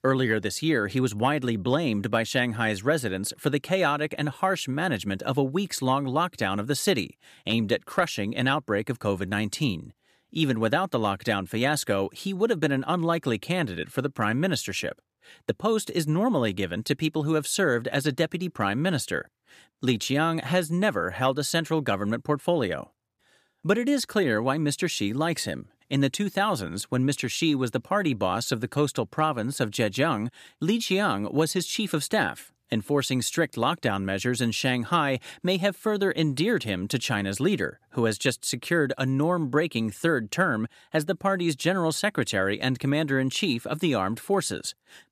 Earlier this year, he was widely blamed by Shanghai's residents for the chaotic and harsh management of a weeks long lockdown of the city, aimed at crushing an outbreak of COVID 19. Even without the lockdown fiasco, he would have been an unlikely candidate for the prime ministership. The post is normally given to people who have served as a deputy prime minister. Li Qiang has never held a central government portfolio. But it is clear why Mr. Xi likes him. In the 2000s, when Mr. Xi was the party boss of the coastal province of Zhejiang, Li Qiang was his chief of staff. Enforcing strict lockdown measures in Shanghai may have further endeared him to China's leader, who has just secured a norm breaking third term as the party's general secretary and commander in chief of the armed forces.